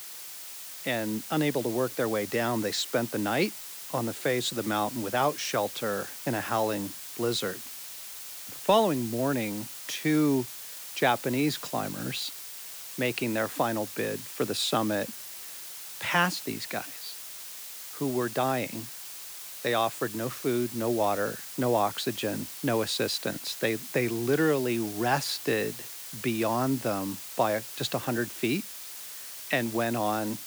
And unable to work their way down, they spent the night. On the face of the mountain without shelter in a howling blizzard. The following morning, two Japanese climbers making their final bid for the summit passed these guys who were dying. They offered no food, no water, no oxygen, no assistance. They, they literally rested beyond them by just 100 feet and went on